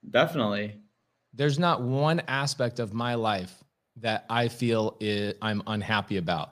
definitely. There's not one aspect of my life that I feel it, I'm unhappy about.